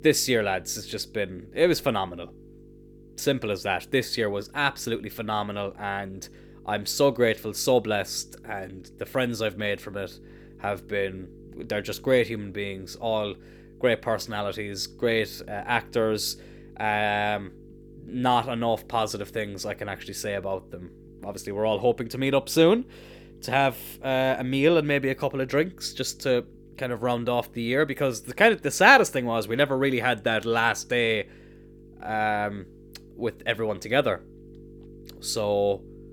this year lads has just been it was phenomenal. Simple as that. This year was absolutely phenomenal and I'm so grateful, so blessed and the friends I've made from it have been they're just great human beings, all great personalities, great uh, actors. Um not enough positive things I can actually say about them. Obviously we're all hoping to meet up soon to have uh, a meal and maybe a couple of drinks just to kind of round off the year because the kind of the saddest thing was we never really had that last day um, with everyone together. So